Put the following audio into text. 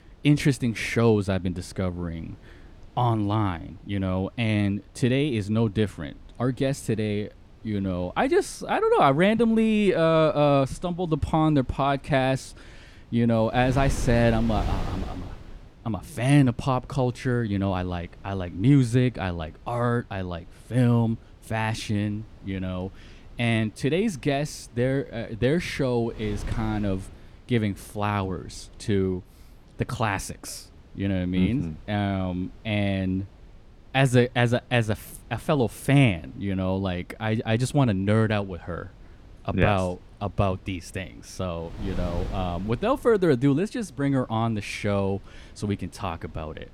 interesting shows I've been discovering online you know and today is no different our guest today you know i just i don't know i randomly uh uh stumbled upon their podcast you know as i said I'm a, I'm a i'm a i'm a fan of pop culture you know i like i like music i like art i like film fashion you know and today's guest their uh, their show is kind of giving flowers to the classics you know what I mean mm-hmm. um and as a as a as a, f- a fellow fan you know like I I just want to nerd out with her about yes. about these things so you know um without further ado let's just bring her on the show so we can talk about it